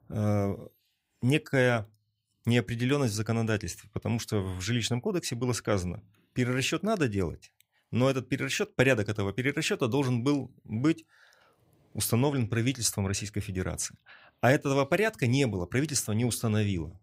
э, некая неопределенность в законодательстве, потому что в жилищном кодексе было сказано, перерасчет надо делать, но этот перерасчет, порядок этого перерасчета должен был быть установлен правительством Российской Федерации. А этого порядка не было, правительство не установило.